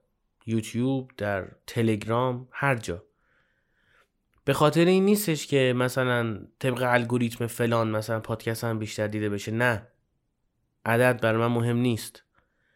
یوتیوب در تلگرام هر جا به خاطر این نیستش که مثلا طبق الگوریتم فلان مثلا پادکست هم بیشتر دیده بشه نه عدد بر من مهم نیست